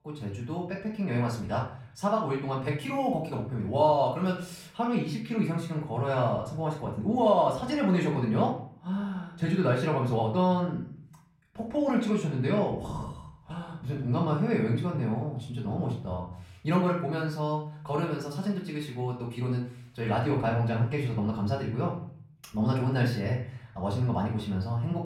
제주도 백패킹 여행 왔습니다. 4박 5일 동안 100km 걷기가 목표입니다. 와, 그러면 하루에 20km 이상씩은 걸어야 성공하실 것 같은데. 우와, 사진을 보내주셨거든요? 제주도 날씨라고 하면서 와, 어떤 폭포를 찍어주셨는데요. 와, 무슨 동남아 해외 여행지 같네요. 진짜 너무 멋있다. 이런 거를 보면서 걸으면서 사진도 찍으시고 또 귀로는 저희 라디오 가요광장 함께해 주셔서 너무나 감사드리고요. 너무나 좋은 날씨에. 아, 멋있는 거 많이 보시면서